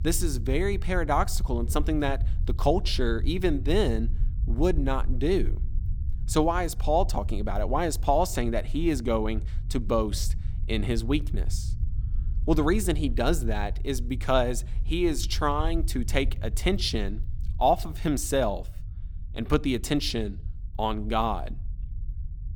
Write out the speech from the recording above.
This is very paradoxical and something that the culture even then would not do. So, why is Paul talking about it? Why is Paul saying that he is going to boast in his weakness? Well, the reason he does that is because he is trying to take attention off of himself. And put the attention on God.